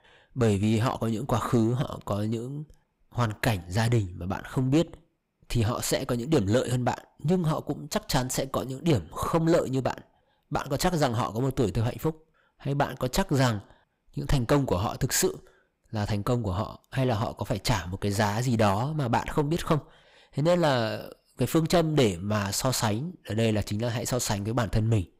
bởi vì họ có những quá khứ họ có những hoàn cảnh gia đình mà bạn không biết thì họ sẽ có những điểm lợi hơn bạn nhưng họ cũng chắc chắn sẽ có những điểm không lợi như bạn bạn có chắc rằng họ có một tuổi thơ hạnh phúc hay bạn có chắc rằng những thành công của họ thực sự là thành công của họ hay là họ có phải trả một cái giá gì đó mà bạn không biết không thế nên là cái phương châm để mà so sánh ở đây là chính là hãy so sánh với bản thân mình